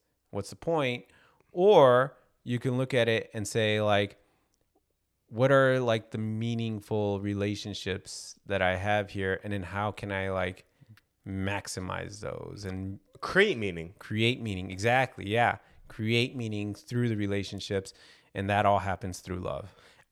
what's the point or you can look at it and say like what are like the meaningful relationships that i have here and then how can i like maximize those and create meaning create meaning exactly yeah create meaning through the relationships and that all happens through love